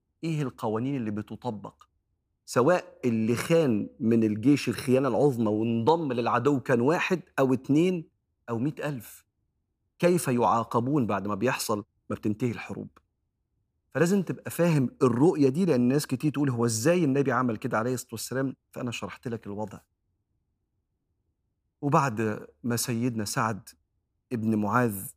إيه القوانين اللي بتطبق سواء اللي خان من الجيش الخيانة العظمى وانضم للعدو كان واحد أو اتنين أو مئة ألف كيف يعاقبون بعد ما بيحصل ما بتنتهي الحروب فلازم تبقى فاهم الرؤية دي لأن الناس كتير تقول هو إزاي النبي عمل كده عليه الصلاة والسلام فأنا شرحت لك الوضع وبعد ما سيدنا سعد ابن معاذ